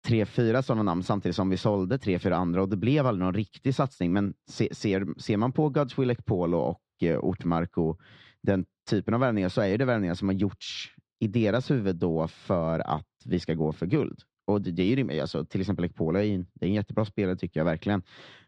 3-4 sådana namn samtidigt som vi sålde tre, fyra andra och det blev aldrig någon riktig satsning. Men ser, ser man på Godswill, Ekpolo och Ortmark och den typen av värvningar så är det värvningar som har gjorts i deras huvud då för att vi ska gå för guld. och det är en jättebra spelare tycker jag verkligen.